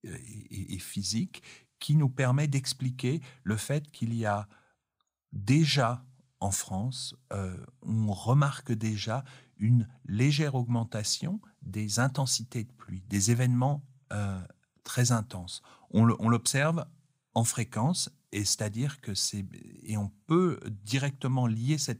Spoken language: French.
et, et physique qui nous permet d'expliquer le fait qu'il y a déjà en France, euh, on remarque déjà une légère augmentation des intensités de pluie, des événements euh, très intenses. On, le, on l'observe en fréquence, et, c'est-à-dire que c'est, et on peut directement lier